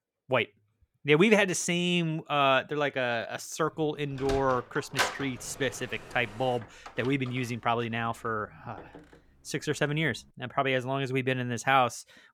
white yeah we've had the same uh they're like a a circle indoor christmas tree specific type bulb that we've been using probably now for uh six or seven years and probably as long as we've been in this house